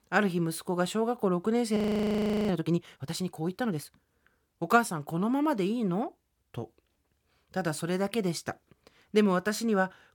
うん、ある日息子が小学校6年生の時に私にこう言ったのです「お母さんこのままでいいの?」とただそれだけでしたでも私には